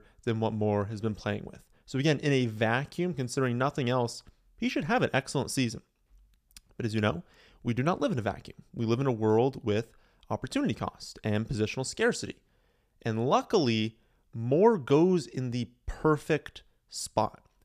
than what Moore has been playing with. So again, in a vacuum, considering nothing else, he should have an excellent season. But as you know, we do not live in a vacuum. We live in a world with opportunity cost and positional scarcity. And luckily, more goes in the perfect spot.